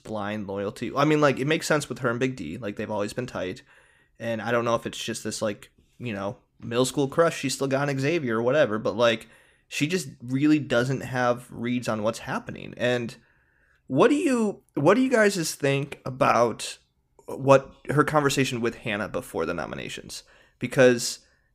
blind loyalty. I mean, like, it makes sense with her and Big D. Like they've always been tight. And I don't know if it's just this like, you know, middle school crush, she's still got an Xavier or whatever, but like she just really doesn't have reads on what's happening. And what do you what do you guys just think about what her conversation with Hannah before the nominations? Because